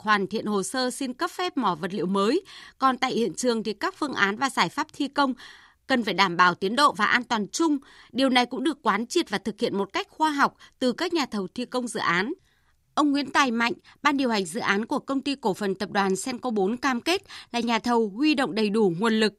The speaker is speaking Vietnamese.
hoàn thiện hồ sơ xin cấp phép mỏ vật liệu mới. Còn tại hiện trường thì các phương án và giải pháp thi công cần phải đảm bảo tiến độ và an toàn chung. Điều này cũng được quán triệt và thực hiện một cách khoa học từ các nhà thầu thi công dự án. Ông Nguyễn Tài Mạnh, ban điều hành dự án của công ty cổ phần tập đoàn Senco 4 cam kết là nhà thầu huy động đầy đủ nguồn lực,